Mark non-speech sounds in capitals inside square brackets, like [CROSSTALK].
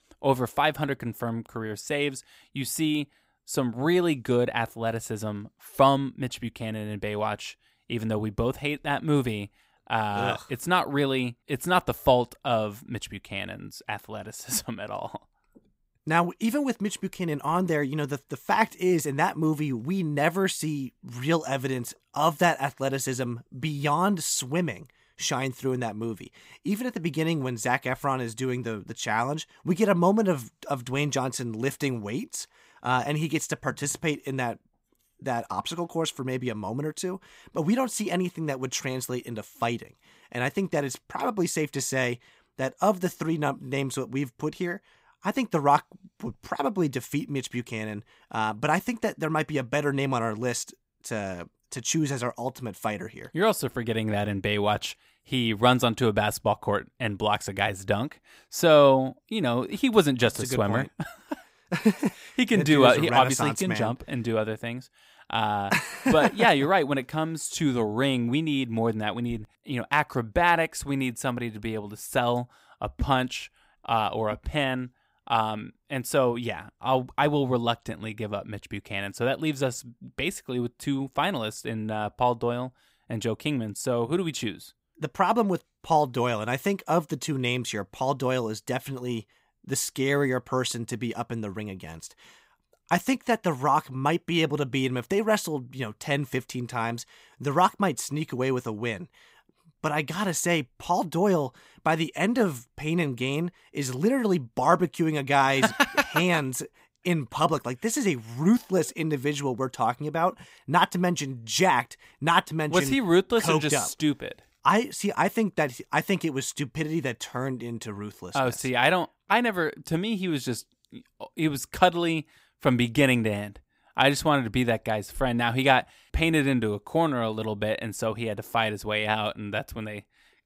over 500 confirmed career saves. You see some really good athleticism from Mitch Buchanan in Baywatch, even though we both hate that movie. Uh, it's not really it's not the fault of Mitch Buchanan's athleticism at all. Now, even with Mitch Buchanan on there, you know the the fact is in that movie we never see real evidence of that athleticism beyond swimming shine through in that movie. Even at the beginning, when Zach Efron is doing the, the challenge, we get a moment of of Dwayne Johnson lifting weights, uh, and he gets to participate in that that obstacle course for maybe a moment or two. But we don't see anything that would translate into fighting. And I think that it's probably safe to say that of the three num- names that we've put here. I think The Rock would probably defeat Mitch Buchanan, uh, but I think that there might be a better name on our list to to choose as our ultimate fighter here. You're also forgetting that in Baywatch, he runs onto a basketball court and blocks a guy's dunk. So, you know, he wasn't just That's a, a good swimmer. Point. [LAUGHS] he can [LAUGHS] do, a, he a obviously he can man. jump and do other things. Uh, [LAUGHS] but yeah, you're right. When it comes to the ring, we need more than that. We need, you know, acrobatics, we need somebody to be able to sell a punch uh, or a pen. Um, and so yeah, I'll I will reluctantly give up Mitch Buchanan. So that leaves us basically with two finalists in uh, Paul Doyle and Joe Kingman. So who do we choose? The problem with Paul Doyle, and I think of the two names here, Paul Doyle is definitely the scarier person to be up in the ring against. I think that The Rock might be able to beat him if they wrestled, you know, ten, fifteen times. The Rock might sneak away with a win. But I gotta say, Paul Doyle, by the end of Pain and Gain, is literally barbecuing a guy's [LAUGHS] hands in public. Like, this is a ruthless individual we're talking about, not to mention jacked, not to mention. Was he ruthless or just stupid? I see, I think that, I think it was stupidity that turned into ruthlessness. Oh, see, I don't, I never, to me, he was just, he was cuddly from beginning to end. I just wanted to be that guy's friend. Now he got painted into a corner a little bit, and so he had to fight his way out and that's when they